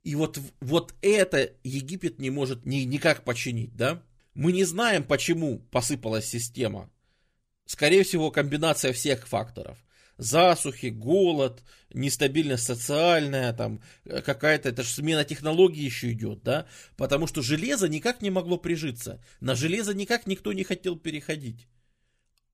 и вот вот это Египет не может ни, никак починить да мы не знаем почему посыпалась система скорее всего комбинация всех факторов засухи голод нестабильность социальная там какая-то это же смена технологий еще идет да потому что железо никак не могло прижиться на железо никак никто не хотел переходить